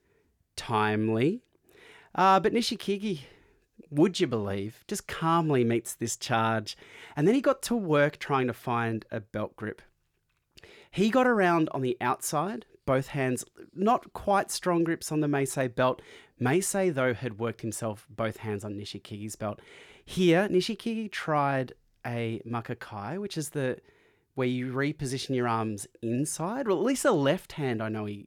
timely. Uh, but Nishikigi, would you believe, just calmly meets this charge and then he got to work trying to find a belt grip. He got around on the outside, both hands, not quite strong grips on the Meisei belt. Meisei, though, had worked himself both hands on Nishikigi's belt. Here, Nishikigi tried a Makakai, which is the where you reposition your arms inside, well, at least a left hand. I know he, he yeah,